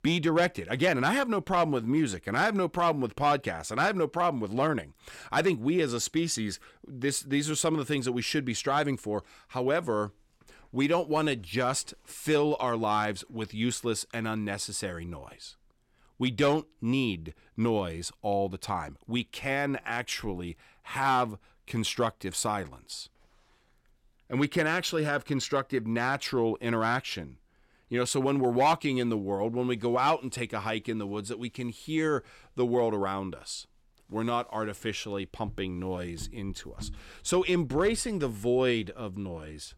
Be directed. Again, and I have no problem with music, and I have no problem with podcasts, and I have no problem with learning. I think we as a species, this, these are some of the things that we should be striving for. However, we don't want to just fill our lives with useless and unnecessary noise. We don't need noise all the time. We can actually have constructive silence and we can actually have constructive natural interaction you know so when we're walking in the world when we go out and take a hike in the woods that we can hear the world around us we're not artificially pumping noise into us. so embracing the void of noise